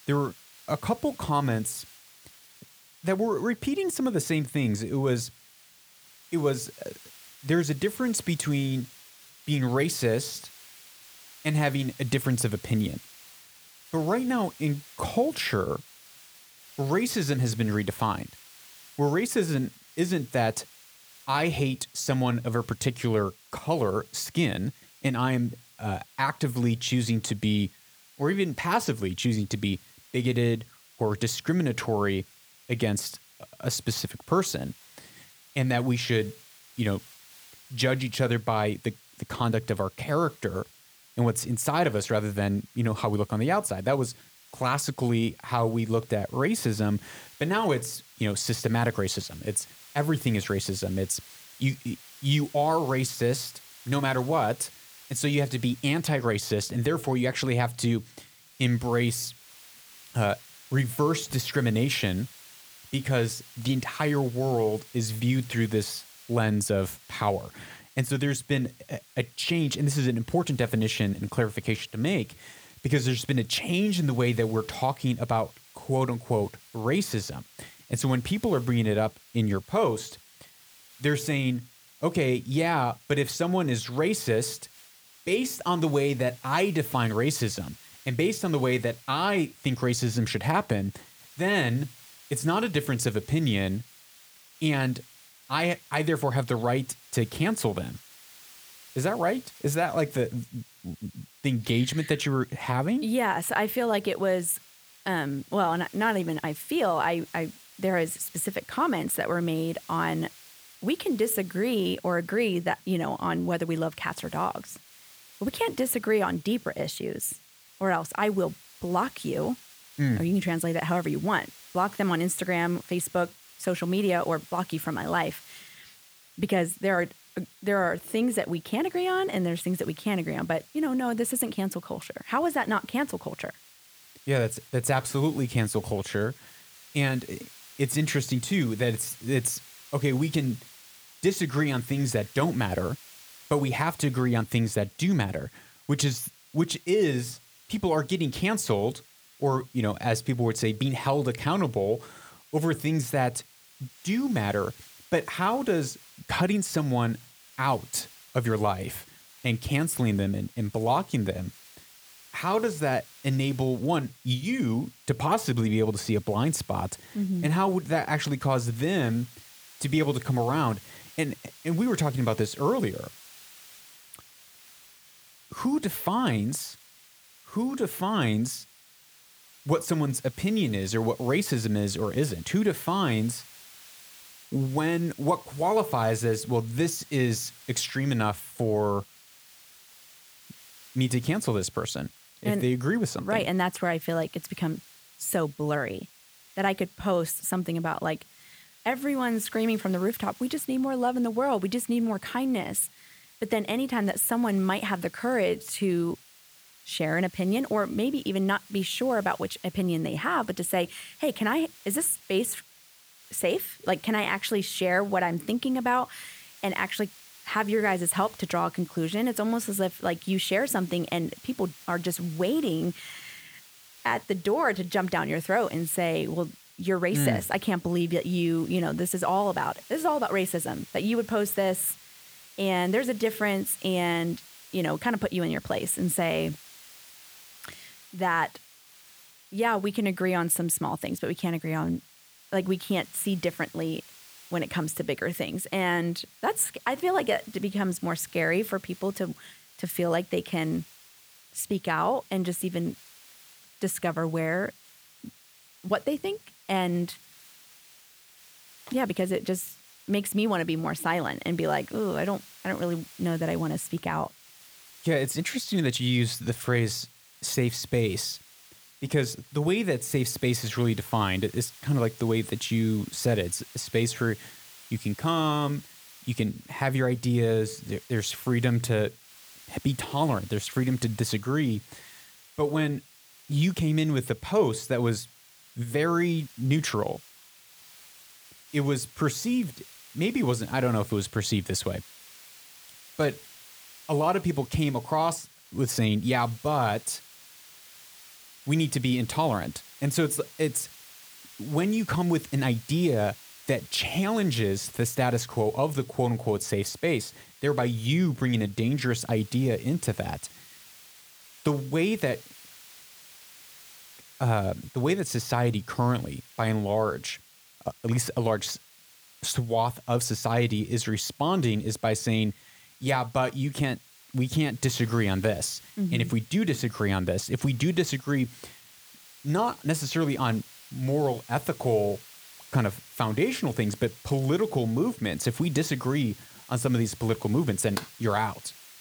there were a couple comments that were repeating some of the same things it was it was uh, there's a difference between being racist and having a difference of opinion but right now in culture racism has been redefined where racism isn't that i hate someone of a particular color skin and i'm uh, actively choosing to be, or even passively choosing to be bigoted or discriminatory against a specific person, and that we should, you know, judge each other by the the conduct of our character and what's inside of us, rather than you know how we look on the outside. That was classically how we looked at racism, but now it's you know systematic racism. It's everything is racism. It's you you are racist no matter what. And so you have to be anti racist, and therefore you actually have to embrace uh, reverse discrimination because the entire world is viewed through this lens of power. And so there's been a change, and this is an important definition and clarification to make because there's been a change in the way that we're talking about quote unquote racism. And so when people are bringing it up in your post, they're saying, okay, yeah, but if someone is racist, based on the way that i define racism and based on the way that i think racism should happen, then it's not a difference of opinion. and i, I therefore have the right to cancel them. is that right? is that like the, the engagement that you were having? yes, i feel like it was. Um, well, not, not even i feel. I, I, there is specific comments that were made on we can disagree or agree that, you know, on whether we love cats or dogs but we can't disagree on deeper issues or else i will block you mm. or you can translate that however you want block them on instagram facebook social media or block you from my life because there are there are things that we can't agree on and there's things that we can't agree on but you know no this isn't cancel culture how is that not cancel culture yeah that's that's absolutely cancel culture and it's interesting too that it's it's okay we can disagree on things that don't matter but we have to agree on things that do matter which is which is people are getting canceled or you know as people would say being held accountable over things that do matter but how does cutting someone out of your life and canceling them and, and blocking them how does that enable one you to possibly be able to see a blind spot mm-hmm. and how would that actually cause them to be able to come around and and we were talking about this earlier who defines who defines what someone's opinion is or what racism is or isn't who defines when what qualifies as well this is extreme enough for me to cancel this person and, if they agree with something right and that's where i feel like it's become so blurry that i could post something about like everyone screaming from the rooftop we just need more love in the world we just need more kindness but then, anytime that someone might have the courage to share an opinion or maybe even not be sure about which opinion they have, but to say, hey, can I, is this space safe? Like, can I actually share what I'm thinking about and actually have your guys' help to draw a conclusion? It's almost as if like you share something and people are just waiting at the door to jump down your throat and say, well, you're racist. Mm. I can't believe that you, you know, this is all about, this is all about racism that you would post this and there's a difference and you know kind of put you in your place and say that yeah we can agree on some small things but we can't agree on like we can't see differently when it comes to bigger things and that's i feel like it becomes more scary for people to to feel like they can speak out and just even discover where what they think and yeah because it just makes me want to be more silent and be like, "Oh, I don't I don't really know that I want to speak out." Yeah, it's interesting that you use the phrase safe space because the way that safe space is really defined is kind of like the way that you said it. it's a space where you can come, you can have your ideas, there's freedom to be tolerant, there's freedom to disagree. But when you came in with the post that was very neutral, it was perceived Maybe it wasn't I don't know if it was perceived this way, but a lot of people came across with saying, yeah but we need to be intolerant and so it's it's when you come with an idea that challenges the status quo of the quote unquote safe space, thereby you bringing a dangerous idea into that the way that uh the way that society currently by and large uh, at least a large Swath of society is responding is by saying, Yeah, but you can't, we can't disagree on this. Mm -hmm. And if we do disagree on this, if we do disagree, not necessarily on moral, ethical, kind of foundational things, but political movements, if we disagree on some of these political movements, then you're out.